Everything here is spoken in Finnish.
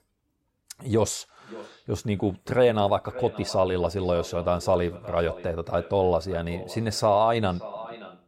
jos jos niinku treenaa vaikka kotisalilla silloin, jos on jotain salirajoitteita tai tollaisia, niin sinne saa aina